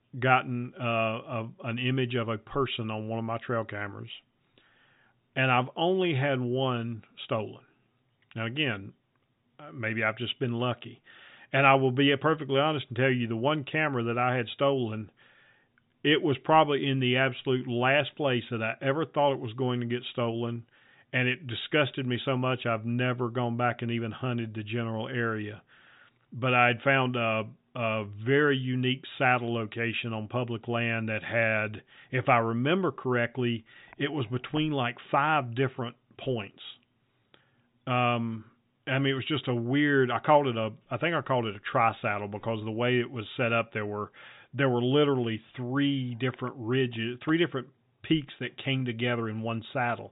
gotten uh a, an image of a person on one of my trail cameras and I've only had one stolen now again maybe I've just been lucky and I will be perfectly honest and tell you the one camera that I had stolen it was probably in the absolute last place that I ever thought it was going to get stolen and it disgusted me so much I've never gone back and even hunted the general area but I had found a uh, a very unique saddle location on public land that had if I remember correctly it was between like five different points um, I mean it was just a weird I called it a, I think I called it a tri-saddle because the way it was set up there were there were literally three different ridges, three different peaks that came together in one saddle